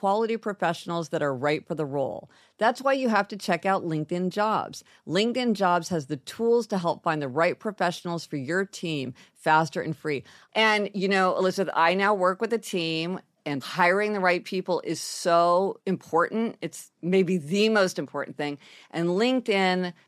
professionals that are right for the role. That's why you have to check out LinkedIn Jobs. LinkedIn Jobs has the tools to help find the right professionals for your team faster and free. And, you know, Elizabeth, I now work with a team. And hiring the right people is so important. It's maybe the most important thing. And LinkedIn